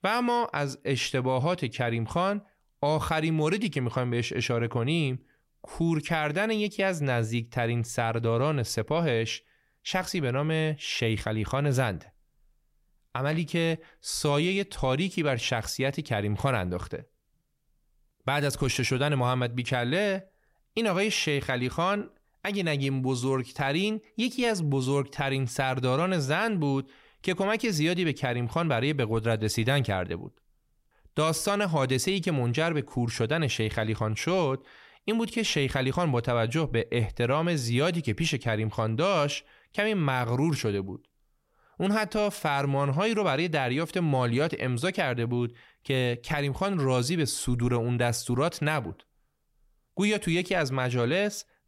و اما از اشتباهات کریم خان آخرین موردی که میخوایم بهش اشاره کنیم کور کردن یکی از نزدیکترین سرداران سپاهش شخصی به نام شیخ علی خان زنده عملی که سایه تاریکی بر شخصیت کریم خان انداخته بعد از کشته شدن محمد بیکله این آقای شیخ علی خان اگه نگیم بزرگترین یکی از بزرگترین سرداران زن بود که کمک زیادی به کریم خان برای به قدرت رسیدن کرده بود داستان حادثه ای که منجر به کور شدن شیخ علی خان شد این بود که شیخ علی خان با توجه به احترام زیادی که پیش کریم خان داشت کمی مغرور شده بود اون حتی فرمانهایی رو برای دریافت مالیات امضا کرده بود که کریم خان راضی به صدور اون دستورات نبود. گویا تو یکی از مجالس